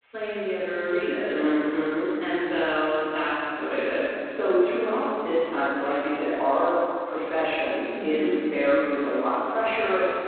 in the other arenas mm-hmm. and so that's what i did so throughout this time like you said our profession mm-hmm. is very there's a lot of pressure